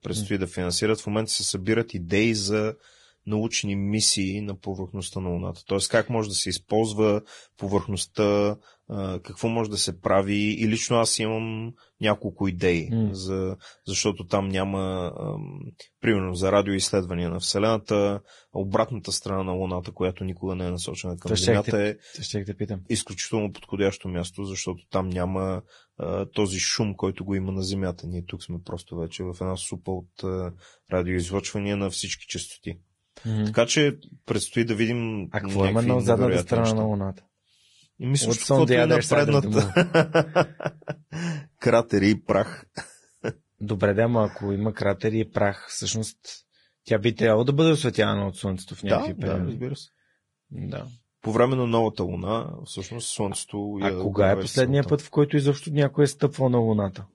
предстои да финансират. В момента се събират идеи за научни мисии на повърхността на Луната, т.е. как може да се използва повърхността, какво може да се прави и лично аз имам няколко идеи, mm. за, защото там няма примерно за радиоизследвания на Вселената, обратната страна на Луната, която никога не е насочена към ще Земята те, е ще да питам. изключително подходящо място, защото там няма този шум, който го има на Земята. Ние тук сме просто вече в една супа от радиоизлъчвания на всички частоти. Mm-hmm. Така че предстои да видим... А какво има на задната страна на Луната? И мисля, че са да предната. Кратери и прах. Добре, да, но ако има кратери и прах, всъщност тя би трябвало да бъде осветяна от Слънцето в някакви да, периоди. Да, разбира се. Да. По време на новата Луна, всъщност Слънцето... А, я а кога е последния свълта? път, в който изобщо някой е стъпвал на Луната?